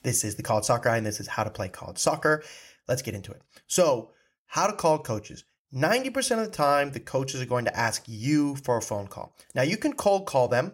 this is the called soccer eye and this is how to play called soccer let's get into it so how to call coaches 90% of the time the coaches are going to ask you for a phone call now you can cold call them